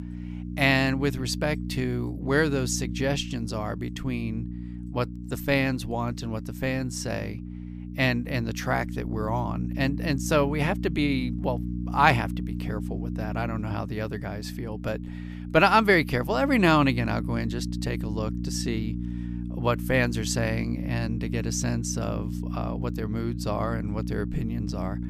and with respect to where those suggestions are between what the fans want and what the fans say and and the track that we're on and and so we have to be well, I have to be careful with that. I don't know how the other guys feel, but but I'm very careful. Every now and again, I'll go in just to take a look to see what fans are saying and to get a sense of uh, what their moods are and what their opinions are